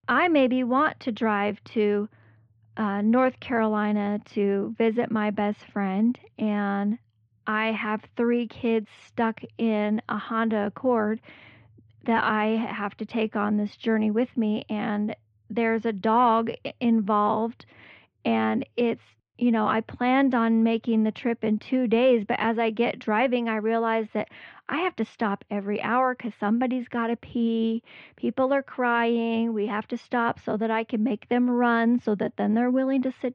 i maybe want to drive to uh, north carolina to visit my best friend and i have three kids stuck in a honda accord that i have to take on this journey with me and there's a dog involved, and it's, you know, I planned on making the trip in two days, but as I get driving, I realize that I have to stop every hour because somebody's got to pee. People are crying. We have to stop so that I can make them run so that then they're willing to